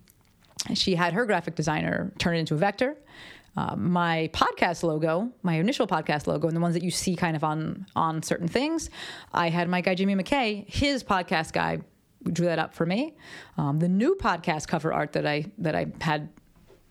she had her graphic designer turn it into a vector. Uh, my podcast logo, my initial podcast logo, and the ones that you see kind of on on certain things. I had my guy Jimmy McKay, his podcast guy, drew that up for me. Um, the new podcast cover art that I that I had